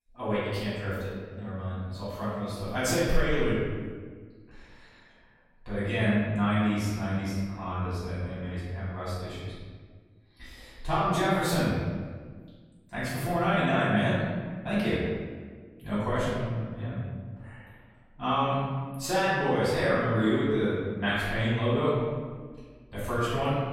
Oh wait, you can't drift it. Never mind. It's all front wheel stuff. I'd say Prelude, but again, '90s '90s Hondas that they, they may have rust issues. Tom Jefferson, thanks for 4.99, man. Thank you. No question. I'm Yeah. Um, sad boys. Hey, I remember you with the Max Payne logo? The first one,